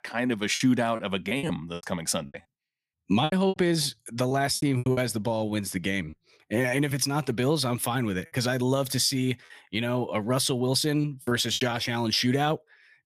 kind of a shootout of a game this coming sunday my hope is the last team who has the ball wins the game and if it's not the bills i'm fine with it because i'd love to see you know a russell wilson versus josh allen shootout